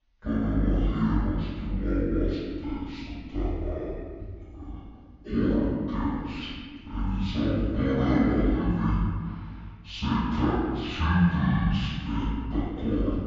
todella hienosti lavasteissa tämä korkeus. Eli se on todella hyvin sekä syvyys että